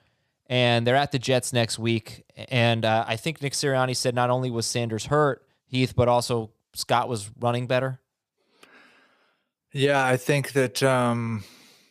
and they're at the Jets next week. And uh, I think Nick Sirianni said not only was Sanders hurt, Heath, but also Scott was running better. Yeah, I think that um